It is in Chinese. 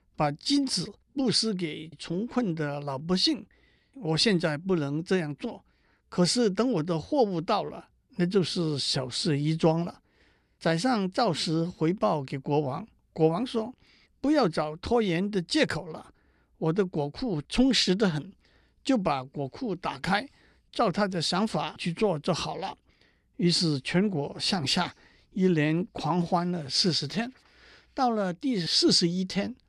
把金子布施给穷困的老百姓。我现在不能这样做，可是等我的货物到了，那就是小事一桩了。宰相照实回报给国王，国王说：“不要找拖延的借口了，我的国库充实的很，就把国库打开。”照他的想法去做就好了。于是全国上下一连狂欢了四十天。到了第四十一天